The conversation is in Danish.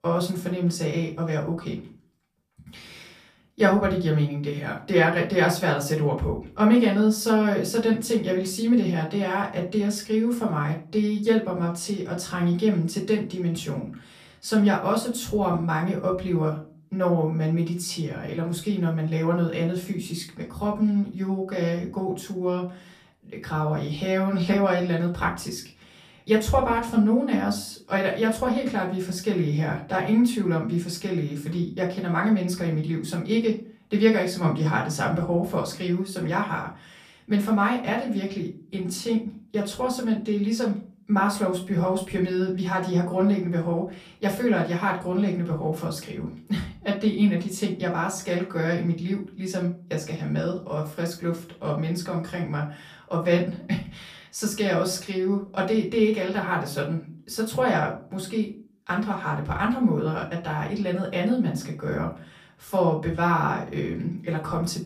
og også en fornemmelse af at være okay. Jeg håber, det giver mening, det her. Det er, det er svært at sætte ord på. Om ikke andet, så, så den ting, jeg vil sige med det her, det er, at det at skrive for mig, det hjælper mig til at trænge igennem til den dimension, som jeg også tror, mange oplever, når man mediterer, eller måske når man laver noget andet fysisk med kroppen, yoga, gåture, graver i haven, laver et eller andet praktisk. Jeg tror bare, at for nogle af os, og jeg tror helt klart, at vi er forskellige her. Der er ingen tvivl om, at vi er forskellige, fordi jeg kender mange mennesker i mit liv, som ikke, det virker ikke som om, de har det samme behov for at skrive, som jeg har. Men for mig er det virkelig en ting. Jeg tror simpelthen, det er ligesom, Marslovs behovspyramide, vi har de her grundlæggende behov. Jeg føler, at jeg har et grundlæggende behov for at skrive. At det er en af de ting, jeg bare skal gøre i mit liv, ligesom jeg skal have mad og frisk luft og mennesker omkring mig og vand. Så skal jeg også skrive, og det, det er ikke alle, der har det sådan. Så tror jeg måske, andre har det på andre måder, at der er et eller andet, andet man skal gøre for at bevare øh, eller komme